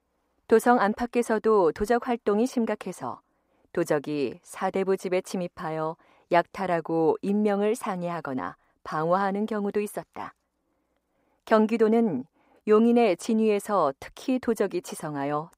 도성 안팎에서도 도적 활동이 심각해서 도적이 사대부 집에 침입하여 약탈하고 인명을 상해하거나 방화하는 경우도 있었다. 경기도는 용인의 진위에서 특히 도적이 치성하여